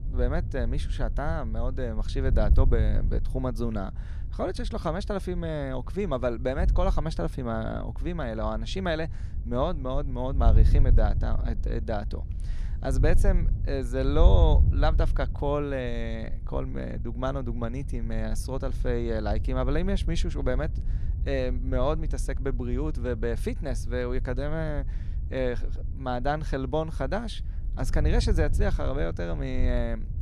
באמת מישהו שאתה מאוד מחשיב את דעתו בתחום התזונה. יכול להיות שיש לו 5,000 uh, עוקבים, אבל באמת כל ה-5,000 העוקבים האלה, או האנשים האלה, מאוד מאוד מאוד מעריכים את דעתו. את, את דעתו. אז בעצם זה לא, לאו דווקא כל, כל דוגמן או דוגמנית עם עשרות אלפי לייקים, אבל אם יש מישהו שהוא באמת מאוד מתעסק בבריאות ובפיטנס, והוא יקדם מעדן חלבון חדש, אז כנראה שזה יצליח הרבה יותר